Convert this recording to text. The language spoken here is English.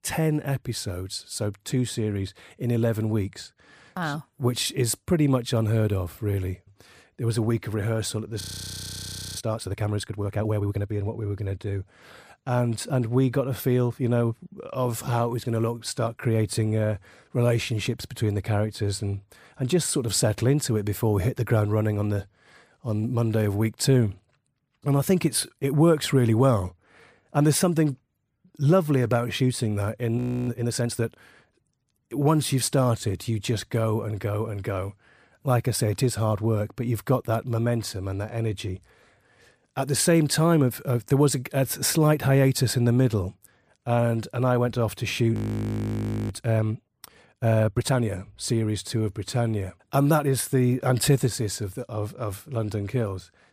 Ten episodes, so two series in eleven weeks, oh. which is pretty much unheard of, really. There was a week of rehearsal at the start, so the cameras could work out where we were going to be and what we were going to do, and and we got a feel, you know, of how it was going to look. Start creating uh, relationships between the characters and and just sort of settle into it before we hit the ground running on the on Monday of week two, and I think it's it works really well, and there's something. Lovely about shooting that in in the sense that once you've started, you just go and go and go. Like I say, it is hard work, but you've got that momentum and that energy. At the same time, of, of, there was a, a slight hiatus in the middle, and and I went off to shoot um, uh, Britannia series two of Britannia, and that is the antithesis of, the, of of London Kills.